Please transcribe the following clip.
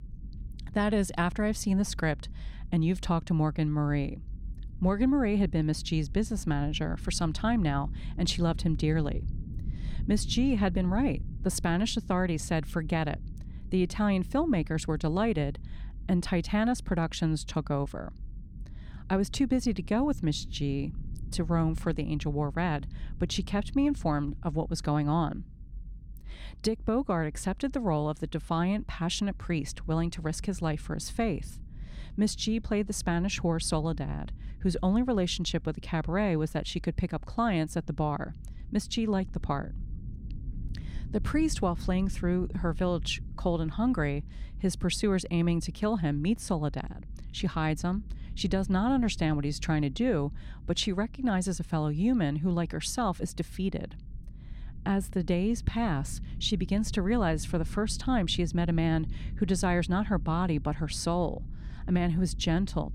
That is, after I've seen the script and you've talked to Morgan Marie. Morgan Marie had been Miss G.'s business manager for some time now, and she loved him dearly. Miss G. had been right. The Spanish authorities said, forget it. The Italian filmmakers were delighted, and Titanus Productions took over. I was too busy to go with Miss G. To Rome for the Angel War Red, but she kept me informed of what was going on. Dick Bogart accepted the role of the defiant, passionate priest willing to risk his life for his faith. Miss G. played the Spanish whore Soledad, whose only relationship with the cabaret was that she could pick up clients at the bar. Miss G. liked the part. The priest, while fleeing through her village cold and hungry, his pursuers aiming to kill him, meets Soledad. She hides him. She does not understand what he is trying to do, but she recognizes a fellow human who, like herself, is defeated. As the days pass, she begins to realize for the first time she has met a man who desires not her body but her soul, a man who is gentle,